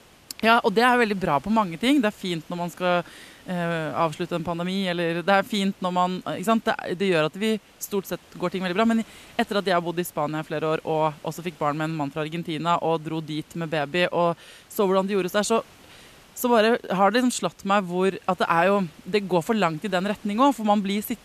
Ja, og det er veldig bra på mange ting. Det er fint når man skal uh, avslutte en pandemi, eller Det er fint når man ikke sant? Det, det gjør at vi stort sett går ting veldig bra. Men etter at jeg har bodd i Spania i flere år, og også fikk barn med en mann fra Argentina, og dro dit med baby og så hvordan det gjorde seg så så bare har det liksom slått meg hvor, at det, er jo, det går for langt i den retninga. For man blir